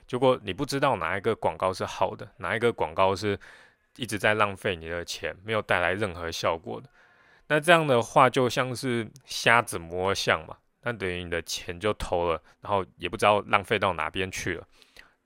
结果你不知道哪一个广告是好的，哪一个广告是。一直在浪费你的钱，没有带来任何效果的，那这样的话就像是瞎子摸象嘛，那等于你的钱就投了，然后也不知道浪费到哪边去